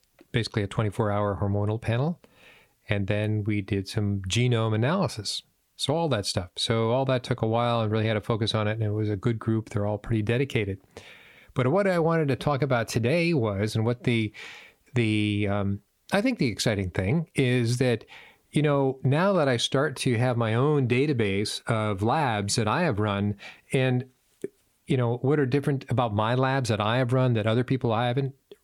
basically a 24-hour hormonal panel. And then we did some genome analysis so, all that stuff. So, all that took a while and really had to focus on it. And it was a good group. They're all pretty dedicated. But what I wanted to talk about today was, and what the, the, um, I think the exciting thing is that, you know, now that I start to have my own database of labs that I have run and, you know, what are different about my labs that I have run that other people I haven't